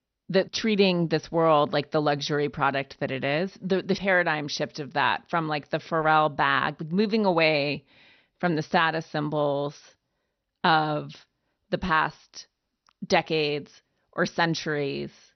the treating this world like the luxury product that it is. The the paradigm shift of that from like the Pharrell bag, like moving away from the status symbols of the past decades or centuries